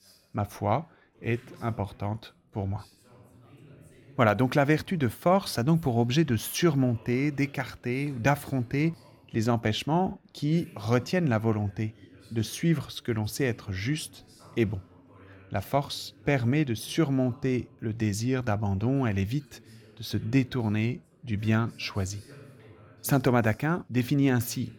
Ma foi est importante pour moi. Voilà, donc la vertu de force a donc pour objet de surmonter, d'écarter ou d'affronter les empêchements qui retiennent la volonté de suivre ce que l'on sait être juste et bon. La force permet de surmonter le désir d'abandon, elle évite de se détourner du bien choisi. Saint Thomas d'Aquin définit ainsi